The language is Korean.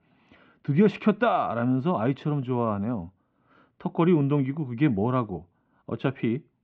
드디어 시켰다! 라면서 아이처럼 좋아하네요. 턱걸이 운동기구 그게 뭐라고? 어차피